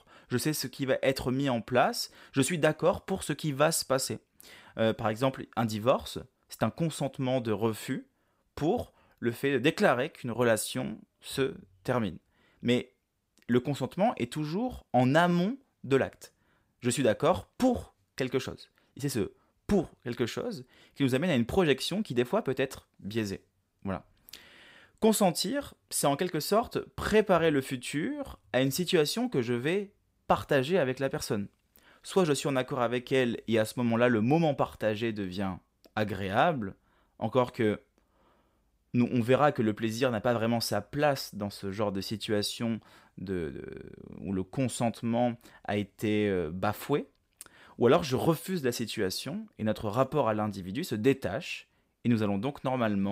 »« Je sais ce qui va être mis en place. »« Je suis d'accord pour ce qui va se passer. Euh, » Par exemple, un divorce, c'est un consentement de refus pour le fait de déclarer qu'une relation se termine. Mais le consentement est toujours en amont de l'acte. « Je suis d'accord pour quelque chose. » C'est ce « pour quelque chose » qui nous amène à une projection qui, des fois, peut être biaisée. Voilà. Consentir, c'est en quelque sorte préparer le futur à une situation que je vais partager avec la personne. Soit je suis en accord avec elle et à ce moment-là, le moment partagé devient agréable, encore que nous, on verra que le plaisir n'a pas vraiment sa place dans ce genre de situation de, de, où le consentement a été bafoué, ou alors je refuse la situation et notre rapport à l'individu se détache et nous allons donc